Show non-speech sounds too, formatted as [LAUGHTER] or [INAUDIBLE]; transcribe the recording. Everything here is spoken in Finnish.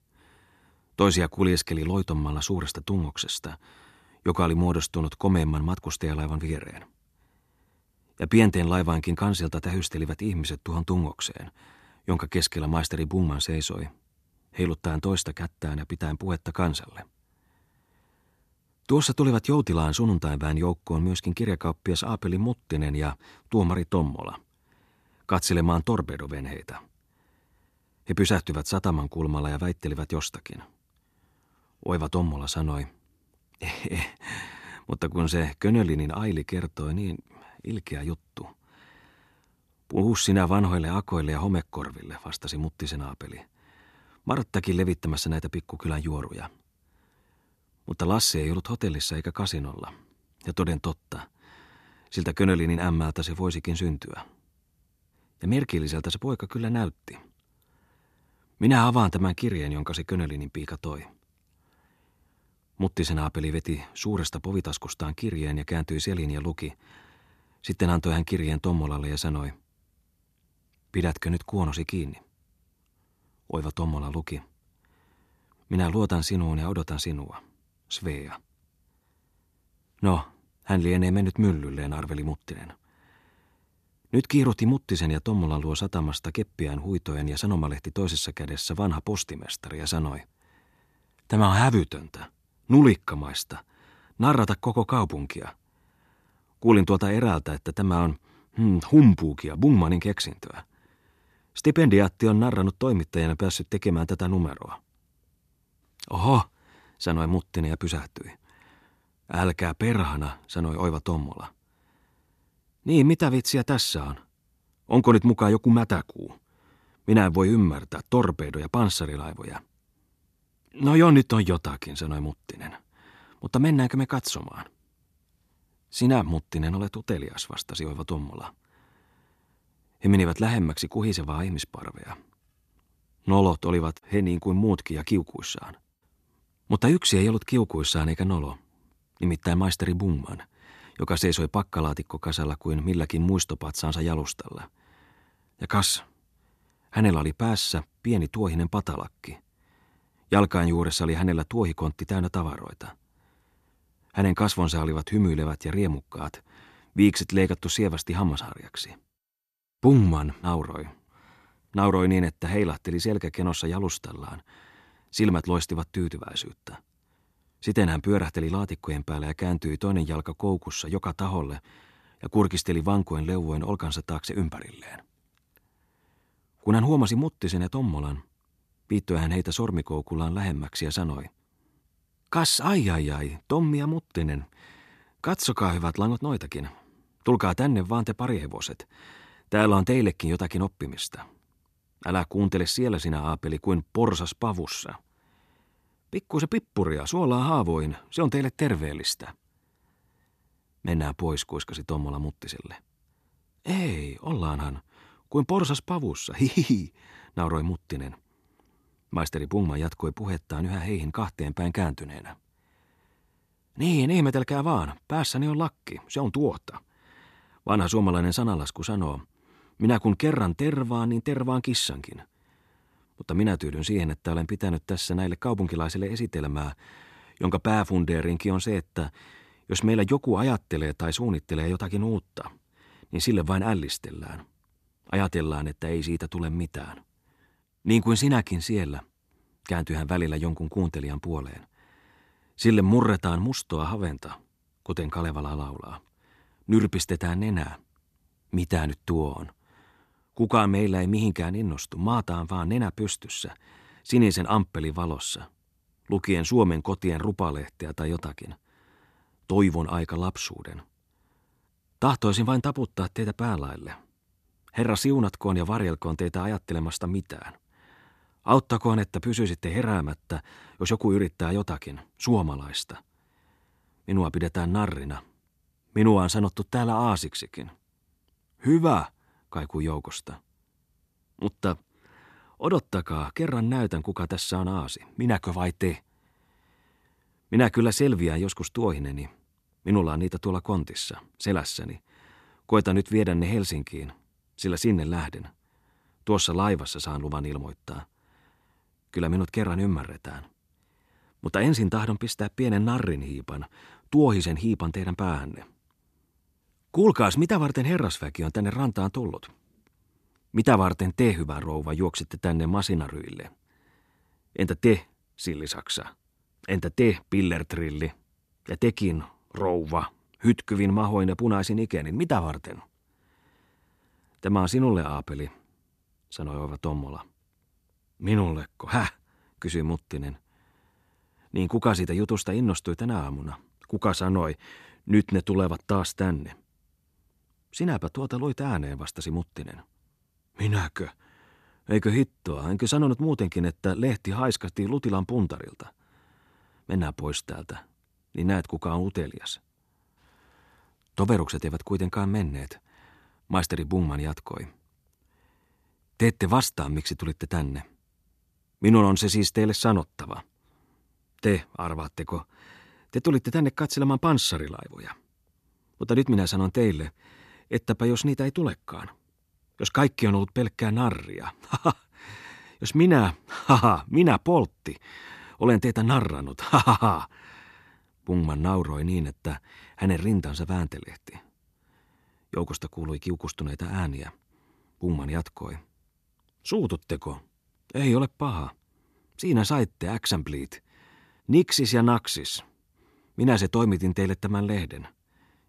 Toisia kuljeskeli loitommalla suuresta tungoksesta, joka oli muodostunut komeimman matkustajalaivan viereen. Ja pienten laivaankin kansilta tähystelivät ihmiset tuohon tungokseen – jonka keskellä maisteri Bungman seisoi, heiluttaen toista kättään ja pitäen puhetta kansalle. Tuossa tulivat joutilaan sunnuntaivään joukkoon myöskin kirjakauppias Aapeli Muttinen ja tuomari Tommola, katselemaan torbedovenheitä. He pysähtyivät sataman kulmalla ja väittelivät jostakin. Oiva Tommola sanoi, eh, eh, mutta kun se könölinin aili kertoi, niin ilkeä juttu. Puhu sinä vanhoille akoille ja homekorville, vastasi muttisen aapeli. Marttakin levittämässä näitä pikkukylän juoruja. Mutta Lassi ei ollut hotellissa eikä kasinolla. Ja toden totta, siltä könölinin ämmältä se voisikin syntyä. Ja merkilliseltä se poika kyllä näytti. Minä avaan tämän kirjeen, jonka se könölinin piika toi. Muttisen aapeli veti suuresta povitaskustaan kirjeen ja kääntyi selin ja luki. Sitten antoi hän kirjeen Tommolalle ja sanoi, pidätkö nyt kuonosi kiinni? Oiva Tommola luki. Minä luotan sinuun ja odotan sinua, Svea. No, hän lienee mennyt myllylleen, arveli Muttinen. Nyt kiirutti Muttisen ja Tommolan luo satamasta keppiään huitojen ja sanomalehti toisessa kädessä vanha postimestari ja sanoi. Tämä on hävytöntä, nulikkamaista, narrata koko kaupunkia. Kuulin tuota erältä, että tämä on hmm, humpuukia, bummanin keksintöä. Stipendiaatti on narrannut toimittajana päässyt tekemään tätä numeroa. Oho, sanoi Muttinen ja pysähtyi. Älkää perhana, sanoi Oiva Tommola. Niin, mitä vitsiä tässä on? Onko nyt mukaan joku mätäkuu? Minä en voi ymmärtää torpeidoja, panssarilaivoja. No joo, nyt on jotakin, sanoi Muttinen. Mutta mennäänkö me katsomaan? Sinä, Muttinen, olet utelias, vastasi Oiva Tommola. He menivät lähemmäksi kuhisevaa ihmisparvea. Nolot olivat he niin kuin muutkin ja kiukuissaan. Mutta yksi ei ollut kiukuissaan eikä nolo, nimittäin maisteri bumman, joka seisoi pakkalaatikko kasalla kuin milläkin muistopatsaansa jalustalla. Ja kas, hänellä oli päässä pieni tuohinen patalakki. Jalkaan juuressa oli hänellä tuohikontti täynnä tavaroita. Hänen kasvonsa olivat hymyilevät ja riemukkaat, viikset leikattu sievästi hammasarjaksi. Pumman nauroi. Nauroi niin, että heilahteli selkäkenossa jalustallaan. Silmät loistivat tyytyväisyyttä. Siten hän pyörähteli laatikkojen päällä ja kääntyi toinen jalka koukussa joka taholle ja kurkisteli vankojen leuvojen olkansa taakse ympärilleen. Kun hän huomasi Muttisen ja Tommolan, viittoi hän heitä sormikoukullaan lähemmäksi ja sanoi, Kas ai, ai ai Tommi ja Muttinen, katsokaa hyvät langot noitakin. Tulkaa tänne vaan te pari Täällä on teillekin jotakin oppimista. Älä kuuntele siellä sinä, Aapeli, kuin porsas pavussa. Pikku se pippuria, suolaa haavoin, se on teille terveellistä. Mennään pois, kuiskasi Tommola Muttisille. Ei, ollaanhan kuin porsas pavussa, hihi, nauroi Muttinen. Maisteri Bungma jatkoi puhettaan yhä heihin kahteen päin kääntyneenä. Niin, ihmetelkää metelkää vaan, päässäni on lakki, se on tuota. Vanha suomalainen sanalasku sanoo. Minä kun kerran tervaan, niin tervaan kissankin. Mutta minä tyydyn siihen, että olen pitänyt tässä näille kaupunkilaisille esitelmää, jonka pääfundeerinkin on se, että jos meillä joku ajattelee tai suunnittelee jotakin uutta, niin sille vain ällistellään. Ajatellaan, että ei siitä tule mitään. Niin kuin sinäkin siellä, kääntyihän välillä jonkun kuuntelijan puoleen. Sille murretaan mustoa haventa, kuten Kalevala laulaa. Nyrpistetään nenää. Mitä nyt tuo on? Kukaan meillä ei mihinkään innostu, maataan vaan nenä pystyssä, sinisen amppelin valossa, lukien Suomen kotien rupalehtejä tai jotakin. Toivon aika lapsuuden. Tahtoisin vain taputtaa teitä päälaille. Herra siunatkoon ja varjelkoon teitä ajattelemasta mitään. Auttakoon, että pysyisitte heräämättä, jos joku yrittää jotakin suomalaista. Minua pidetään narrina. Minua on sanottu täällä aasiksikin. Hyvä! joukosta. Mutta odottakaa, kerran näytän, kuka tässä on aasi. Minäkö vai te? Minä kyllä selviän joskus tuohineni. Minulla on niitä tuolla kontissa, selässäni. Koita nyt viedä ne Helsinkiin, sillä sinne lähden. Tuossa laivassa saan luvan ilmoittaa. Kyllä minut kerran ymmärretään. Mutta ensin tahdon pistää pienen narrin hiipan, tuohisen hiipan teidän päähänne. Kuulkaas, mitä varten herrasväki on tänne rantaan tullut? Mitä varten te, hyvä rouva, juoksitte tänne masinaryille? Entä te, sillisaksa? Entä te, pillertrilli? Ja tekin, rouva, hytkyvin mahoin ja punaisin ikenin. Mitä varten? Tämä on sinulle, Aapeli, sanoi oiva Tommola. Minulleko? Häh? kysyi Muttinen. Niin kuka siitä jutusta innostui tänä aamuna? Kuka sanoi, nyt ne tulevat taas tänne? Sinäpä tuota luit ääneen, vastasi Muttinen. Minäkö? Eikö hittoa? Enkö sanonut muutenkin, että lehti haiskasti Lutilan puntarilta? Mennään pois täältä. Niin näet, kuka on utelias. Toverukset eivät kuitenkaan menneet. Maisteri Bumman jatkoi. Te ette vastaa, miksi tulitte tänne. Minun on se siis teille sanottava. Te, arvaatteko, te tulitte tänne katselemaan panssarilaivoja. Mutta nyt minä sanon teille. Ettäpä jos niitä ei tulekaan. Jos kaikki on ollut pelkkää narria. [COUGHS] jos minä, haha, [COUGHS] minä poltti, olen teitä narrannut. Hahaha. [COUGHS] nauroi niin, että hänen rintansa vääntelehti. Joukosta kuului kiukustuneita ääniä. Pumman jatkoi. Suututteko? Ei ole paha. Siinä saitte, Axenbleed. Niksis ja naksis. Minä se toimitin teille tämän lehden.